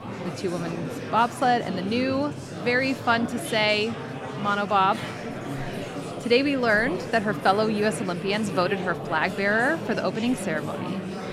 the two women's bobsled and the new, very fun to say, monobob. Today we learned that her fellow US Olympians voted her flag bearer for the opening ceremony,